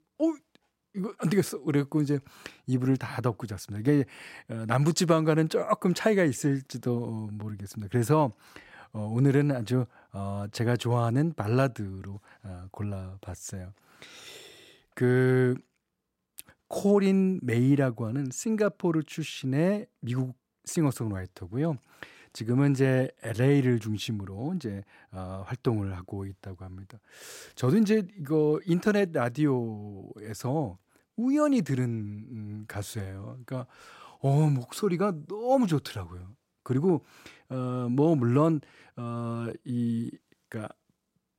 이거 안 되겠어. 그래갖고 이제 이불을 다 덮고 잤습니다. 이게 남부지방과는 조금 차이가 있을지도 모르겠습니다. 그래서 오늘은 아주 제가 좋아하는 발라드로 골라봤어요. 그 코린 메이라고 하는 싱가포르 출신의 미국 싱어송라이터고요. 지금은 이제 LA를 중심으로 이제 활동을 하고 있다고 합니다. 저도 이제 이거 인터넷 라디오에서 우연히 들은 가수예요. 그러니까 어 목소리가 너무 좋더라고요. 그리고 어뭐 물론 어이그니까